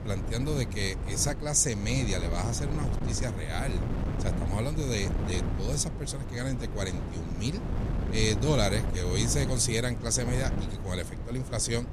planteando de que esa clase media le vas a hacer una justicia real. O sea, estamos hablando de, de todas esas personas que ganan entre 41 mil eh, dólares, que hoy uh-huh. se consideran clase media y que con el efecto de la inflación